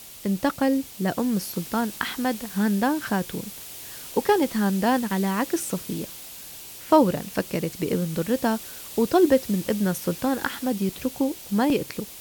انتقل لام السلطان احمد هاندان خاتون وكانت هاندان على عكس صفيه فورا فكرت بابن ضرتها وطلبت من ابن السلطان احمد يتركه وما يقتله